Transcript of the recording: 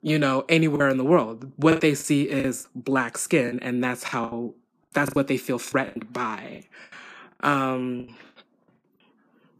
you know, anywhere in the world. What they see is black skin, and that's how that's what they feel threatened by. Um,